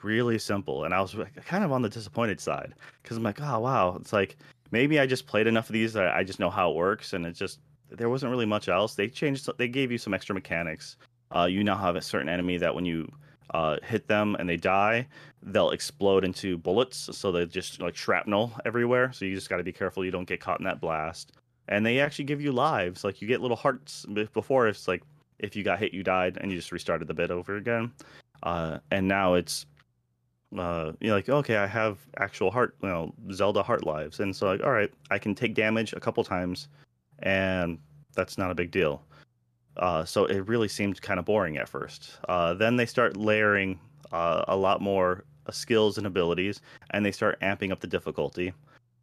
really simple. And I was kind of on the disappointed side because I'm like, oh, wow. It's like, maybe I just played enough of these. That I just know how it works. And it's just. There wasn't really much else. They changed. They gave you some extra mechanics. Uh, you now have a certain enemy that when you uh, hit them and they die, they'll explode into bullets, so they just you know, like shrapnel everywhere. So you just got to be careful you don't get caught in that blast. And they actually give you lives. Like you get little hearts. Before it's like if you got hit, you died, and you just restarted the bit over again. Uh, and now it's uh, you're know, like, okay, I have actual heart. You know, Zelda heart lives, and so like, all right, I can take damage a couple times. And that's not a big deal. Uh, so it really seemed kind of boring at first. Uh, then they start layering uh, a lot more uh, skills and abilities, and they start amping up the difficulty.